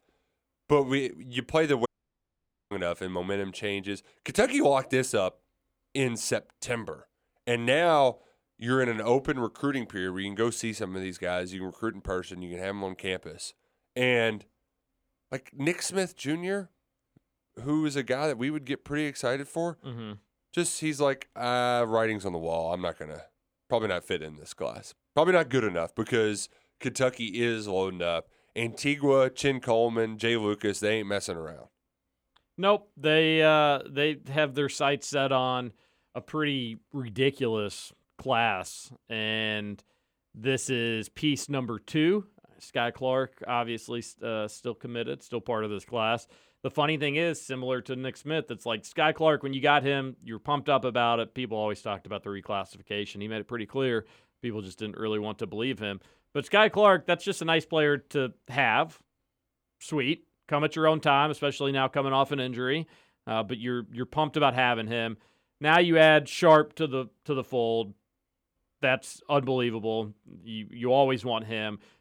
but we, you play the waiting long enough, and momentum changes. Kentucky locked this up in September, and now you're in an open recruiting period where you can go see some of these guys. You can recruit in person. You can have them on campus, and like Nick Smith Jr., who is a guy that we would get pretty excited for. Mm-hmm. Just he's like uh, writings on the wall. I'm not gonna probably not fit in this class. Probably not good enough because Kentucky is loading up. Antigua, Chin Coleman, Jay Lucas, they ain't messing around. Nope. They uh, they have their sights set on a pretty ridiculous class. And this is piece number two. Sky Clark, obviously, uh, still committed, still part of this class. The funny thing is, similar to Nick Smith, it's like Sky Clark, when you got him, you are pumped up about it. People always talked about the reclassification. He made it pretty clear. People just didn't really want to believe him. But Sky Clark, that's just a nice player to have. Sweet. Come at your own time, especially now coming off an injury. Uh, but you're you're pumped about having him. Now you add Sharp to the to the fold. That's unbelievable. You you always want him.